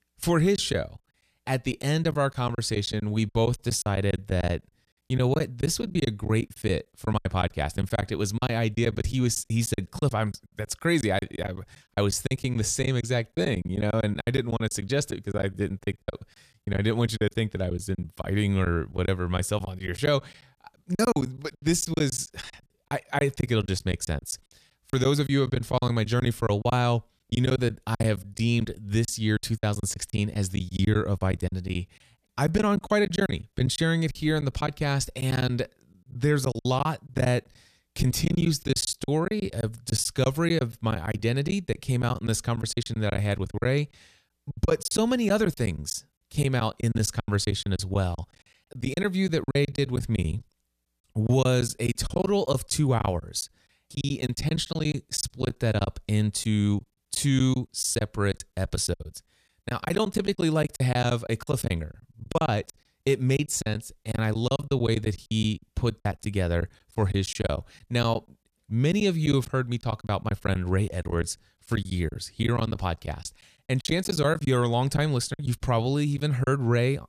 for his show. At the end of our conversation, we both decided that. You know what? This would be a great fit for my podcast. In fact, it was my idea. But he was—he said, "Cliff, I'm—that's crazy." I, I, I was thinking the same exact thing, you know. And I didn't want to suggest it because I didn't think that, you know, I didn't want you to think that I was inviting or whatever myself onto your show. No, but this was i, I think it'll just make sense. For those of you who have been following my journey for a while, you know that I have deemed this year, 2016, as the year of identity. I've been on quite a journey, been sharing it here in the podcast, and there's a lot that continues this story of discovery of my identity that came out in this conversation that I had with Ray. But so many other things came out in this conversation as well. The interview that Ray did with me was a total of two hours. He intentionally split that up into two separate episodes. Now, I don't typically like to have a cliffhanger. But it made sense. And I love the way that he put that together for his show. Now, many of you have heard me talk about my friend Ray Edwards for years here on the podcast. And chances are, if you're a longtime listener, you've probably even heard Ray